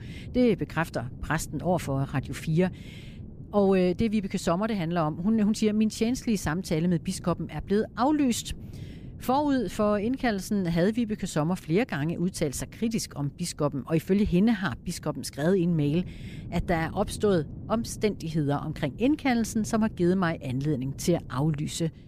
Det bekræfter præsten over for Radio 4 og det vi kan Sommer det handler om, hun, hun siger, at min tjenestlige samtale med biskoppen er blevet aflyst. Forud for indkaldelsen havde Vibeke Sommer flere gange udtalt sig kritisk om biskoppen, og ifølge hende har biskoppen skrevet i en mail, at der er opstået omstændigheder omkring indkaldelsen, som har givet mig anledning til at aflyse